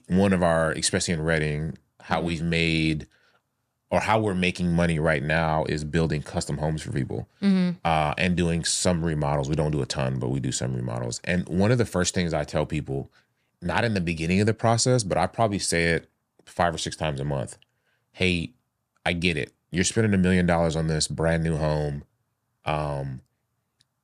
one of our especially in Reading, how we've made or, how we're making money right now is building custom homes for people mm-hmm. uh, and doing some remodels. We don't do a ton, but we do some remodels. And one of the first things I tell people, not in the beginning of the process, but I probably say it five or six times a month hey, I get it. You're spending a million dollars on this brand new home. Um,